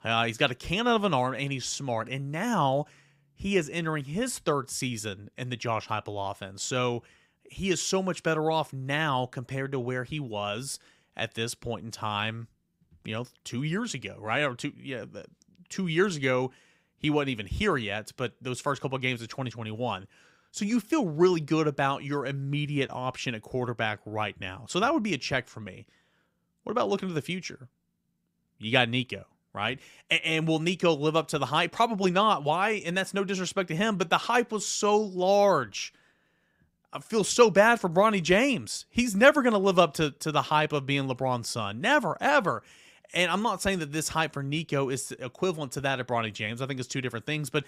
uh, he's got a out of an arm, and he's smart. And now, he is entering his third season in the Josh Heupel offense. So, he is so much better off now compared to where he was at this point in time. You know, two years ago, right? Or two, yeah, two years ago, he wasn't even here yet. But those first couple of games of 2021, so you feel really good about your immediate option at quarterback right now. So that would be a check for me. What about looking to the future? You got Nico right? And, and will Nico live up to the hype? Probably not. Why? And that's no disrespect to him, but the hype was so large. I feel so bad for Bronny James. He's never going to live up to, to the hype of being LeBron's son. Never, ever. And I'm not saying that this hype for Nico is equivalent to that of Bronny James. I think it's two different things, but